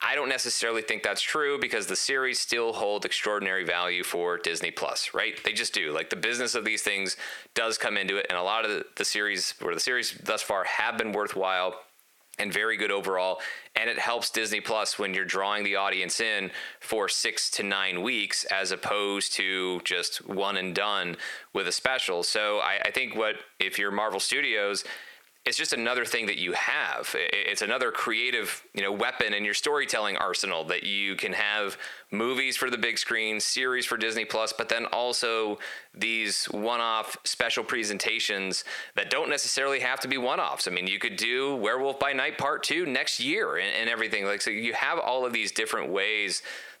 I don't necessarily think that's true because the series still hold extraordinary value for Disney Plus, right? They just do. Like the business of these things. Does come into it, and a lot of the series, or the series thus far, have been worthwhile and very good overall. And it helps Disney Plus when you're drawing the audience in for six to nine weeks as opposed to just one and done with a special. So, I, I think what if you're Marvel Studios, it's just another thing that you have, it, it's another creative, you know, weapon in your storytelling arsenal that you can have movies for the big screen, series for Disney Plus, but then also. These one off special presentations that don't necessarily have to be one offs. I mean, you could do Werewolf by Night part two next year and, and everything. Like, so you have all of these different ways